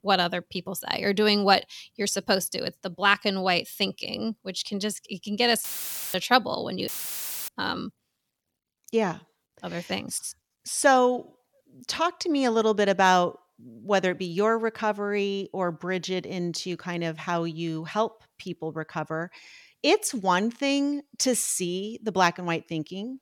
what other people say or doing what you're supposed to. It's the black and white thinking, which can just it can get us of trouble when you um, yeah, other things. So, talk to me a little bit about whether it be your recovery or bridge it into kind of how you help people recover. It's one thing to see the black and white thinking.